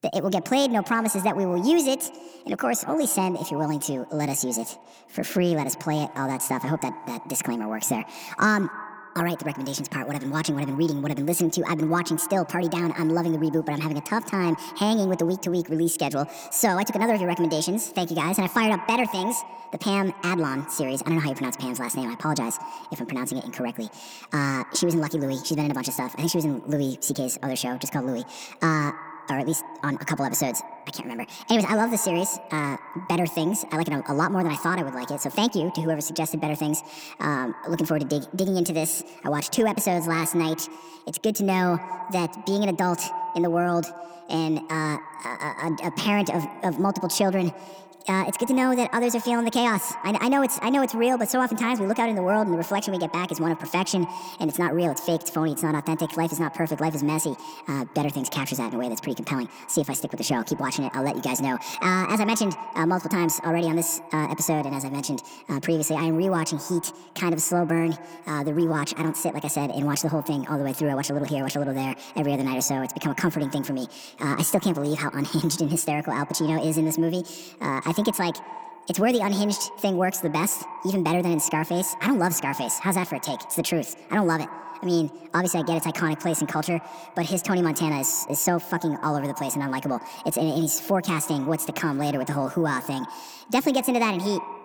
it will get played no promises that we will use it and of course only send if you're willing to let us use it for free let us play it all that stuff i hope that that disclaimer works there um, all right the recommendations part what i've been watching what i've been reading what i've been listening to i've been watching still party down i'm loving the reboot but i'm having a tough time hanging with the week to week release schedule so i took another of your recommendations thank you guys and i fired up better things the Pam Adlon series. I don't know how you pronounce Pam's last name. I apologize if I'm pronouncing it incorrectly. Uh, she was in Lucky Louie. She's been in a bunch of stuff. I think she was in Louie CK's other show, just called Louie, uh, or at least on a couple episodes. I can't remember. Anyways, I love this series. Uh, Better things. I like it a, a lot more than I thought I would like it. So thank you to whoever suggested better things. Um, looking forward to dig digging into this. I watched two episodes last night. It's good to know that being an adult in the world and uh, a, a, a parent of of multiple children. Uh, it's good to know that others are feeling the chaos. I, I know it's I know it's real, but so oftentimes we look out in the world, and the reflection we get back is one of perfection, and it's not real. It's fake. It's phony. It's not authentic. Life is not perfect. Life is messy. Uh, Better Things captures that in a way that's pretty compelling. I'll see if I stick with the show. I'll keep watching it. I'll let you guys know. Uh, as I mentioned. Uh, multiple times already on this uh, episode, and as I've mentioned uh, previously, I am rewatching Heat, kind of a slow burn. Uh, the rewatch, I don't sit like I said and watch the whole thing all the way through. I watch a little here, I watch a little there, every other night or so. It's become a comforting thing for me. Uh, I still can't believe how unhinged and hysterical Al Pacino is in this movie. Uh, I think it's like it's where the unhinged thing works the best. Even better than in Scarface. I don't love Scarface. How's that for a take? It's the truth. I don't love it. I mean, obviously, I get its iconic place and culture, but his Tony Montana is is so fucking all over the place and unlikable. It's and, and he's forecasting what's to come later with the whole hua thing. Definitely gets into that in Heat,